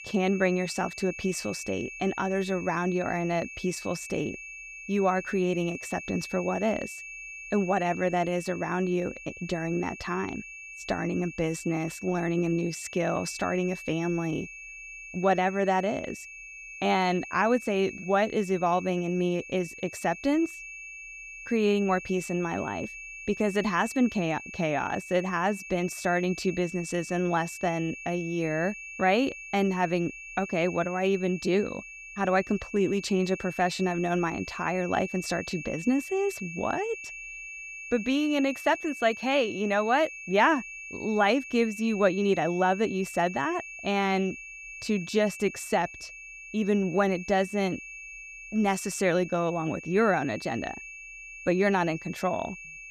can bring yourself to a peaceful state and others around you are in a peaceful state, you are creating acceptance for what is and whatever that is around you during that time starting a business, learning a new skill, starting a family, whatever that is. And I would say what is evolving in me is acceptance, creating more peace in my life because it has been chaos. It has been starting two businesses in less than a year, right? And having, okay, what do I even do? How do I completely change a profession I've known my entire life and start two businesses? What? But being in acceptance, like, hey, you know what? Yeah, life gives you what you need. I love that you said that, and to just accept, even when it doesn't necessarily go along with your own agenda, but you're not in control.